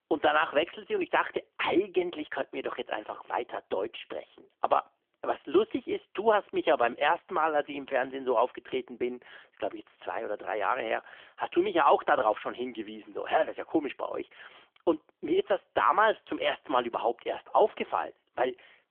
und danach wechselt sie und ich dachte, eigentlich könnten wir doch jetzt einfach weiter Deutsch sprechen. Aber was lustig ist, du hast mich ja beim ersten Mal, als ich im Fernsehen so aufgetreten bin, das glaube ich jetzt zwei oder drei Jahre her, hast du mich ja auch darauf schon hingewiesen, so, hä, das ist ja komisch bei euch. Und mir ist das damals zum ersten Mal überhaupt erst aufgefallen, weil